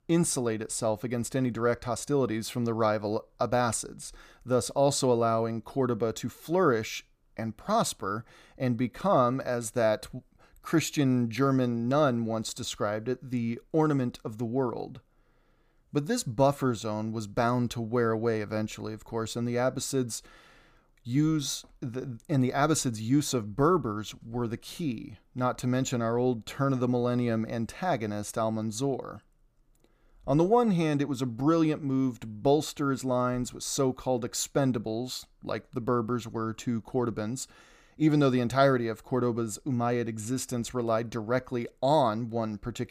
Insulate itself against any direct hostilities from the rival Abbasids, thus also allowing Cordoba to flourish and prosper and become, as that Christian German nun once described it, the ornament of the world. But this buffer zone was bound to wear away eventually, of course. And the Abbasids use the, and the Abbasids' use of Berbers were the key. Not to mention our old turn of the millennium antagonist Almanzor. On the one hand, it was a brilliant move to bolster his lines with so called expendables, like the Berbers were to Cordobans, even though the entirety of Cordoba's Umayyad existence relied directly on one